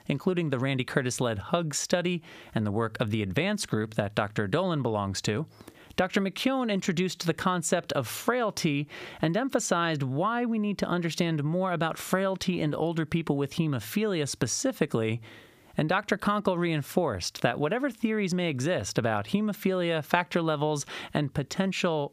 including the Randy Curtis led Hugs study and the work of the Advance group that Dr. Dolan belongs to. Dr. McKeown introduced the concept of frailty and emphasized why we need to understand more about frailty in older people with hemophilia specifically, and Dr. Conkle reinforced that whatever theories may exist about hemophilia, factor levels, and potential